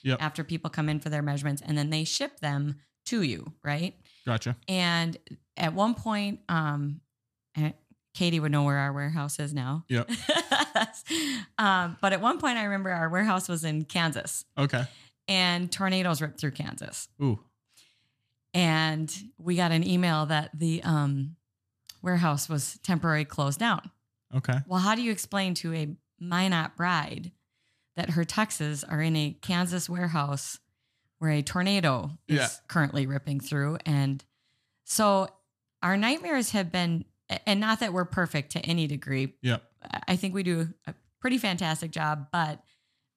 yep. after people come in for their measurements and then they ship them to you. Right. Gotcha. And at one point, um, Katie would know where our warehouse is now. Yeah. Um, But at one point, I remember our warehouse was in Kansas. Okay. And tornadoes ripped through Kansas. Ooh. And we got an email that the um, warehouse was temporarily closed down. Okay. Well, how do you explain to a Minot bride that her Texas are in a Kansas warehouse where a tornado is yeah. currently ripping through? And so our nightmares have been, and not that we're perfect to any degree. Yep. I think we do a pretty fantastic job, but